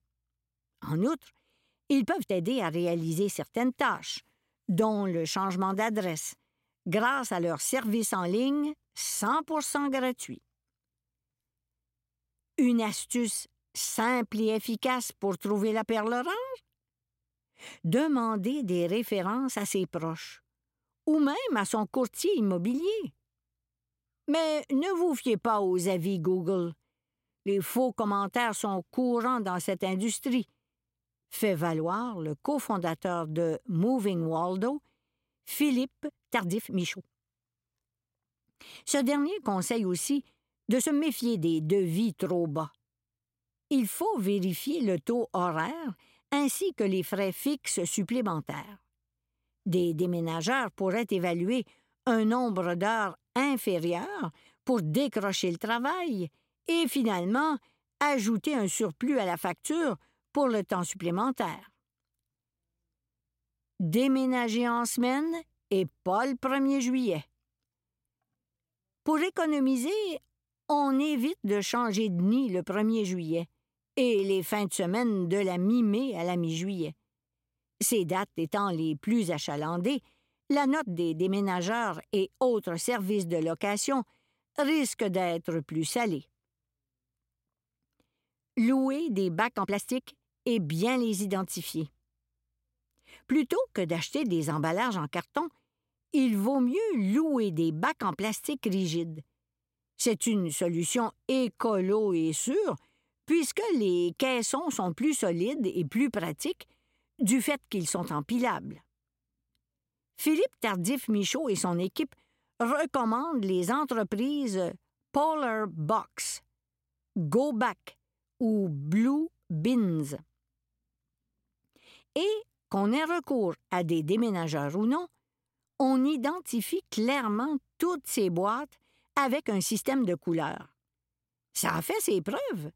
En outre, ils peuvent aider à réaliser certaines tâches, dont le changement d'adresse, grâce à leur service en ligne 100% gratuit. Une astuce simple et efficace pour trouver la perle rare demander des références à ses proches, ou même à son courtier immobilier. Mais ne vous fiez pas aux avis Google. Les faux commentaires sont courants dans cette industrie, fait valoir le cofondateur de Moving Waldo, Philippe Tardif Michaud. Ce dernier conseille aussi de se méfier des devis trop bas. Il faut vérifier le taux horaire ainsi que les frais fixes supplémentaires. Des déménageurs pourraient évaluer un nombre d'heures inférieur pour décrocher le travail et finalement ajouter un surplus à la facture pour le temps supplémentaire. Déménager en semaine et pas le 1er juillet Pour économiser, on évite de changer de nid le 1er juillet. Et les fins de semaine de la mi-mai à la mi-juillet, ces dates étant les plus achalandées, la note des déménageurs et autres services de location risque d'être plus salée. Louer des bacs en plastique et bien les identifier. Plutôt que d'acheter des emballages en carton, il vaut mieux louer des bacs en plastique rigide. C'est une solution écolo et sûre puisque les caissons sont plus solides et plus pratiques du fait qu'ils sont empilables. Philippe Tardif Michaud et son équipe recommandent les entreprises Polar Box, Go Back ou Blue Bins. Et qu'on ait recours à des déménageurs ou non, on identifie clairement toutes ces boîtes avec un système de couleurs. Ça a fait ses preuves